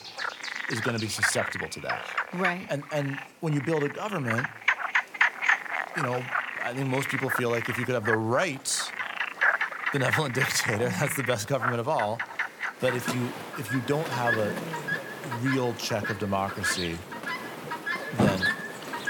is going to be susceptible to that. Right. And and when you build a government, you know I think most people feel like if you could have the right benevolent dictator, that's the best government of all. But if you if you don't have a real check of democracy, then.